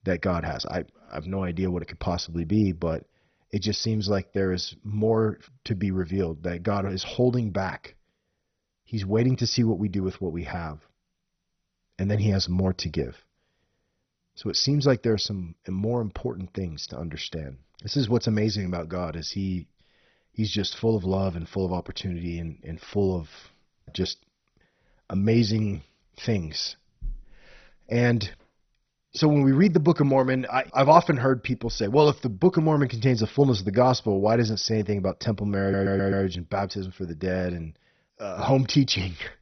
that God has. I, I have no idea what it could possibly be, but it just seems like there is more to be revealed, that God is holding back. He's waiting to see what we do with what we have, and then He has more to give. So it seems like there's some more important things to understand. This is what's amazing about God is he, he's just full of love and full of opportunity and and full of just amazing things. And so when we read the Book of Mormon, I, I've often heard people say, well, if the Book of Mormon contains the fullness of the gospel, why doesn't it say anything about temple marriage and baptism for the dead and uh, home teaching?